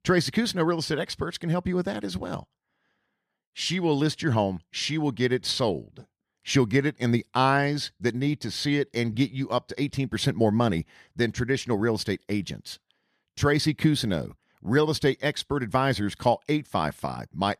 tracy cusino real estate experts can help you with that as well she will list your home. She will get it sold. She'll get it in the eyes that need to see it and get you up to 18% more money than traditional real estate agents. Tracy Cousineau, real estate expert advisors, call 855 my